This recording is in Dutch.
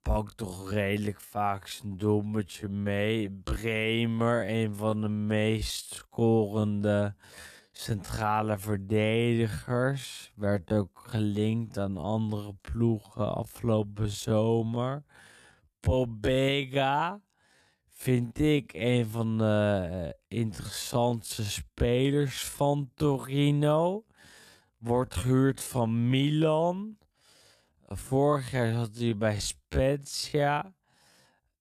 Pak toch redelijk vaak zijn dommetje mee. Bremer, een van de meest scorende centrale verdedigers. Werd ook gelinkt aan andere ploegen afgelopen zomer. Pobega, vind ik een van de interessantste spelers van Torino. Wordt gehuurd van Milan. Vorig jaar zat hij bij Spezia.